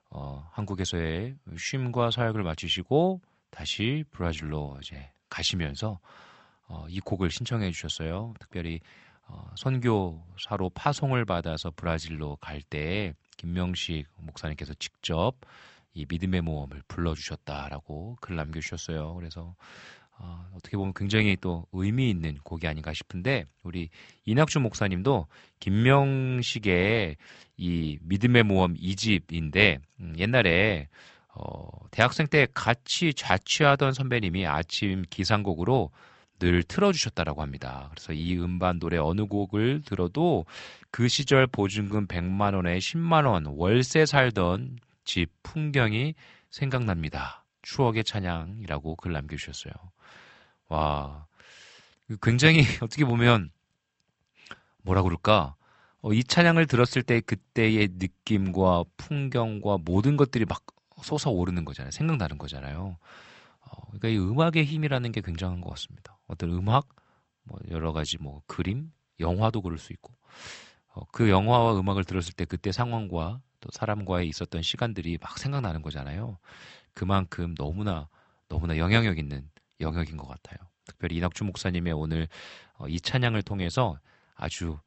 어 한국에서의 쉼과 사역을 마치시고 다시 브라질로 오제 가시면서 어이 곡을 신청해 주셨어요. 특별히 어 선교사로 파송을 받아서 브라질로 갈 때에 김명식 목사님께서 직접 이 믿음의 모험을 불러주셨다라고 글을 남겨주셨어요. 그래서, 어, 어떻게 보면 굉장히 또 의미 있는 곡이 아닌가 싶은데, 우리 이낙준 목사님도 김명식의 이 믿음의 모험 이집인데 옛날에, 어, 대학생 때 같이 자취하던 선배님이 아침 기상곡으로 늘 틀어주셨다라고 합니다. 그래서 이 음반 노래 어느 곡을 들어도 그 시절 보증금 100만원에 10만원 월세 살던 집 풍경이 생각납니다. 추억의 찬양이라고 글 남겨주셨어요. 와 굉장히 어떻게 보면 뭐라 그럴까? 이 찬양을 들었을 때 그때의 느낌과 풍경과 모든 것들이 막 솟아오르는 거잖아요. 생각나는 거잖아요. 그러니까 이 음악의 힘이라는 게 굉장한 것 같습니다. 어떤 음악, 뭐, 여러 가지, 뭐, 그림, 영화도 그럴 수 있고, 어그 영화와 음악을 들었을 때 그때 상황과 또 사람과의 있었던 시간들이 막 생각나는 거잖아요. 그만큼 너무나, 너무나 영향력 있는 영역인 것 같아요. 특별히 이낙준 목사님의 오늘 어이 찬양을 통해서 아주